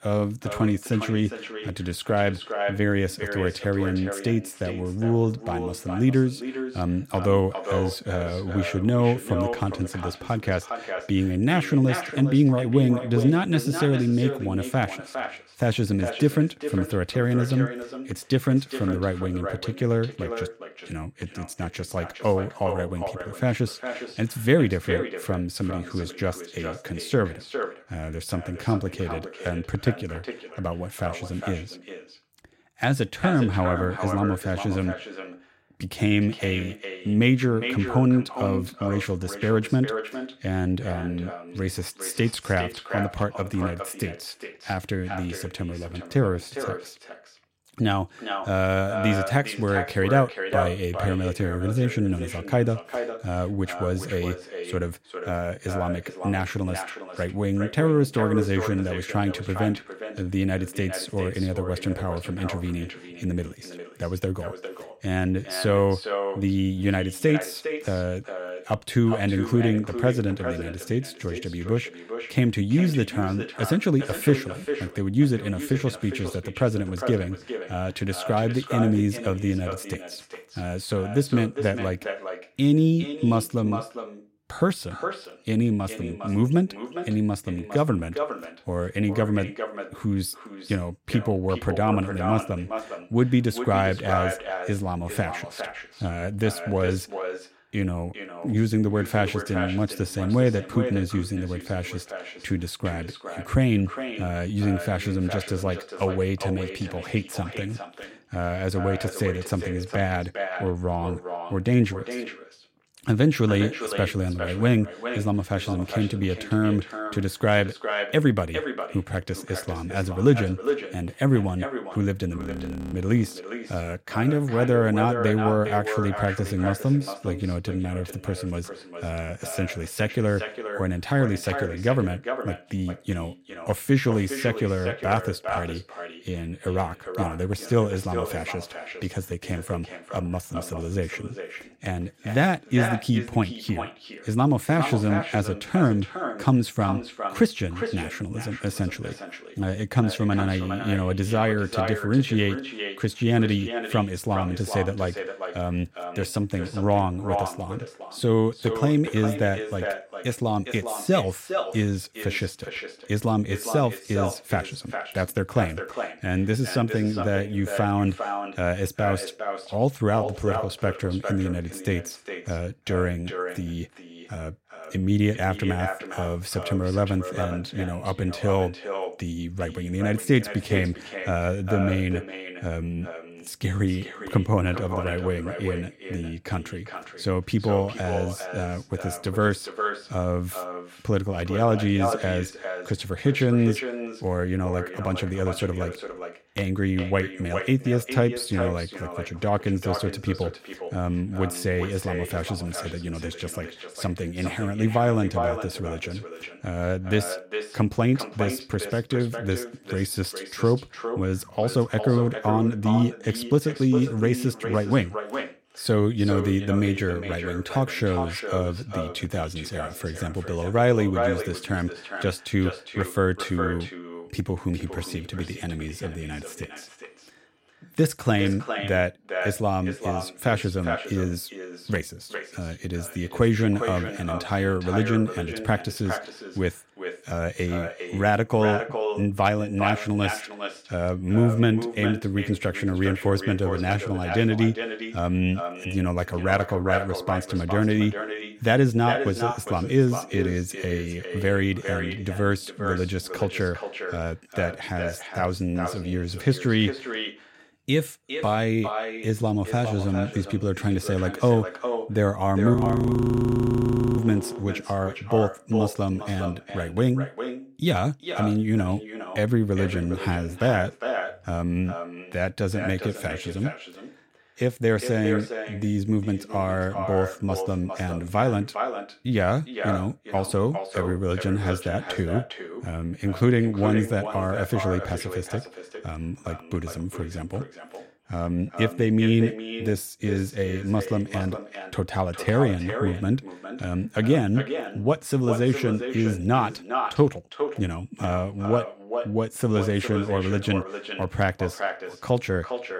of the 20th century uh, to describe various authoritarian states that were ruled by muslim leaders um, although as uh, we should know from the contents of this podcast being a nationalist and being right-wing does not necessarily make one a fascist fascism is different from authoritarianism it's different from the right-wing in particular like just you know, it, it's not just like, oh, all right wing people are fascists. And it's very different from somebody who is just a conservative. Uh, there's something complicated and particular about what fascism is. As a term, however, Islamofascism became a major component of racial disparagement and um, racist statescraft on the part of the United States after the September 11th terrorist attacks. Now, uh, these attacks were carried out by a paramilitary organization known as Al Qaeda, uh, which was a sort of uh, Islamic nationalist right wing terrorist organization that was trying to prevent the United States or any other Western power from intervening in the Middle East. That was their goal. And so the United States, uh, up to and including the president of the United States, George W. Bush, came to use the term essentially officially like they would use it in official speeches that the president was giving uh, to describe the enemies of the united states uh, so this meant that like any muslim person any muslim movement any muslim government or any government whose you know people were predominantly muslim would be described as islamofascist uh, this was you know using the word fascist in much the same way that putin is using the word fascist to describe ukraine uh, using fascism just as like a way to make people hate something uh, as a way to say that something is bad or wrong or dangerous eventually especially on the right wing islamofascism came to be a term to describe everybody who practiced islam as a religion and everyone who lived in the middle east uh, kind of whether or not they were actually practicing muslims like you know it didn't matter if the person was uh, essentially secular or an entirely secular government like the you know officially secular baathist party in iraq you know they were still islamofascist because they came from a muslim civilization and that is the key point here islamofascism as a term comes from christian nationalism essentially uh, it comes from a uh, you know a desire to differentiate Christianity from Islam and to say that like um, there's something wrong with Islam. So the claim is that like Islam itself is fascistic. Islam itself is fascism. That's their claim, and this is something that you found uh, espoused all throughout the political spectrum in the United States uh, during the uh, immediate aftermath of September 11th, and you know up until the right wing in the United States became uh, the main um, scary component of the right wing in the country. So people as uh, with this diverse of political ideologies as Christopher Hitchens, or, you know, like a bunch of the other sort of like angry white male atheist types, you know, like, like Richard Dawkins, those sorts of people um, would say Islamofascism and say that, you know, there's just like something inherently violent about this religion. Uh, this, Complaint, this perspective, this racist trope was also echoed on the explicitly racist right wing. So, you know, the, the major right wing talk shows of the 2000s era. For example, Bill O'Reilly would use this term just to refer to people whom he perceived to be the enemies of the United States. This claim that Islam is fascism is racist. Uh, it is the equation of an entire religion and its practices with. Uh, a radical, violent nationalist uh, movement aimed at the reconstruction or reinforcement of a national identity, um, you know, like a radical right response to modernity. That is not what Islam is. It is a varied and diverse religious culture uh, that has thousands of years of history. If by Islamofascism, these people are trying to say, like, oh, there are movements which are both Muslim and right wing yeah, i mean, you know, every religion has that. Um, that doesn't make it fascism. if they're saying these movements are both muslim and violent, yeah, you know, also every religion has that too, um, including ones that are officially pacifistic, um, like buddhism, for example. Um, if they mean this is a muslim and totalitarian movement, um, again, what civilization is not total? You know, uh, what What civilization or religion or practice or culture